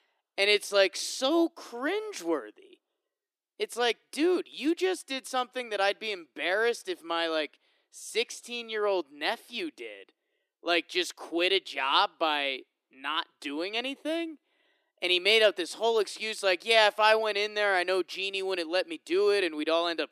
And it's like so cringeworthy. It's like, dude, you just did something that I'd be embarrassed if my like 16-year-old nephew did, like just quit a job by not doing anything. And he made up this whole excuse like, yeah, if I went in there, I know Genie wouldn't let me do it, and we'd all end up